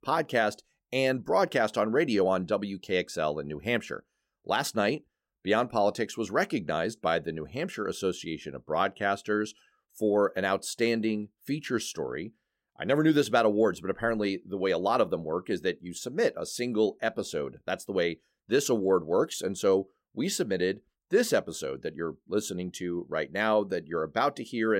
podcast and broadcast on radio on WKXL in New Hampshire. Last night, Beyond Politics was recognized by the New Hampshire Association of Broadcasters for an outstanding feature story. I never knew this about awards, but apparently, the way a lot of them work is that you submit a single episode. That's the way this award works. And so we submitted. This episode that you're listening to right now, that you're about to hear,